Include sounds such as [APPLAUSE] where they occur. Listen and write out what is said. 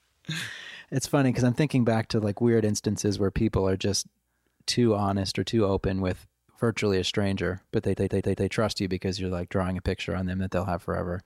[LAUGHS] it's funny because I'm thinking back to like weird instances where people are just too honest or too open with virtually a stranger, but they trust you because you're like drawing a picture on them that they'll have forever.